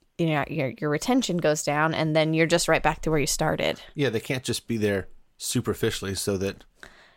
you know your your retention goes down and then you're just right back to where you started yeah they can't just be there superficially so that